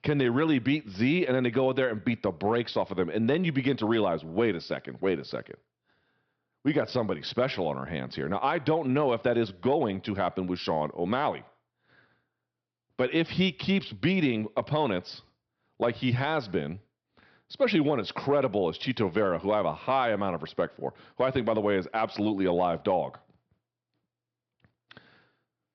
Can they really beat Z? And then they go in there and beat the brakes off of them. And then you begin to realize wait a second, wait a second. We got somebody special on our hands here. Now, I don't know if that is going to happen with Sean O'Malley. But if he keeps beating opponents like he has been, especially one as credible as Chito Vera, who I have a high amount of respect for, who I think, by the way, is absolutely a live dog.